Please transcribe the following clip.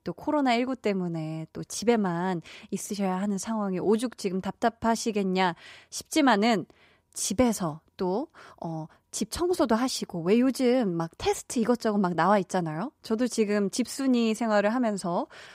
코로나19 때문에 또 집에만 있으셔야 하는 상황이 오죽 지금 답답하시겠냐 싶지만은 집에서 또, 어, 집 청소도 하시고 왜 요즘 막 테스트 이것저것 막 나와 있잖아요. 저도 지금 집순이 생활을 하면서